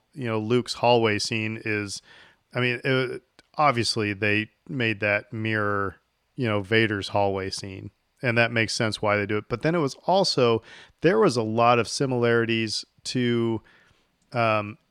you know, Luke's hallway scene is, I mean, it, obviously they made that mirror, you know, Vader's hallway scene. And that makes sense why they do it. But then it was also there was a lot of similarities to um,